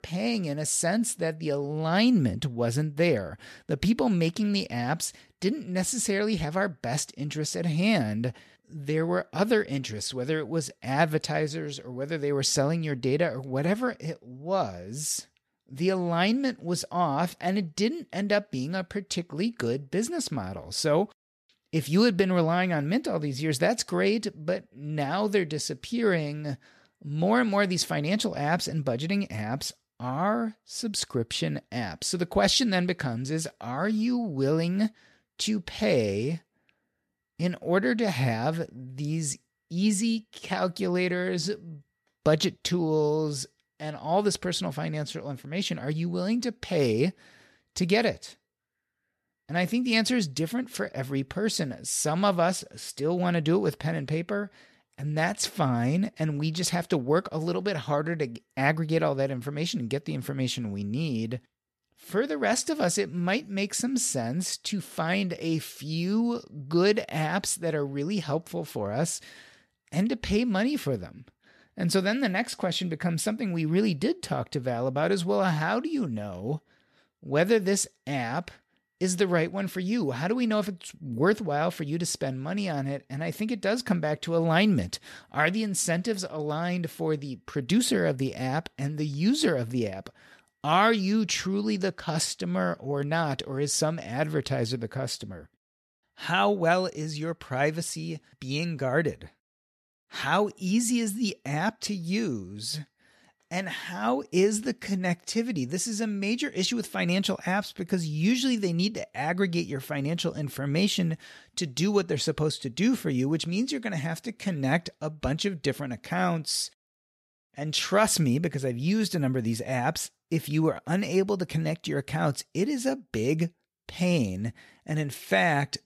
paying in a sense that the alignment wasn't there. The people making the apps didn't necessarily have our best interests at hand there were other interests whether it was advertisers or whether they were selling your data or whatever it was the alignment was off and it didn't end up being a particularly good business model so if you had been relying on mint all these years that's great but now they're disappearing more and more of these financial apps and budgeting apps are subscription apps so the question then becomes is are you willing to pay in order to have these easy calculators, budget tools, and all this personal financial information, are you willing to pay to get it? And I think the answer is different for every person. Some of us still want to do it with pen and paper, and that's fine. And we just have to work a little bit harder to aggregate all that information and get the information we need. For the rest of us, it might make some sense to find a few good apps that are really helpful for us and to pay money for them. And so then the next question becomes something we really did talk to Val about is well, how do you know whether this app is the right one for you? How do we know if it's worthwhile for you to spend money on it? And I think it does come back to alignment. Are the incentives aligned for the producer of the app and the user of the app? Are you truly the customer or not? Or is some advertiser the customer? How well is your privacy being guarded? How easy is the app to use? And how is the connectivity? This is a major issue with financial apps because usually they need to aggregate your financial information to do what they're supposed to do for you, which means you're going to have to connect a bunch of different accounts. And trust me, because I've used a number of these apps. If you are unable to connect your accounts, it is a big pain. And in fact,